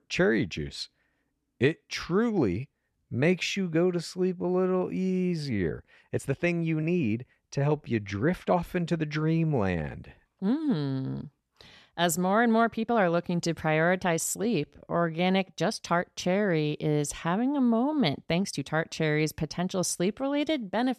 Cherry Juice. It truly makes you go to sleep a little easier. It's the thing you need to help you drift off into the dreamland. Mm. As more and more people are looking to prioritize sleep, organic Just Tart Cherry is having a moment thanks to Tart Cherry's potential sleep related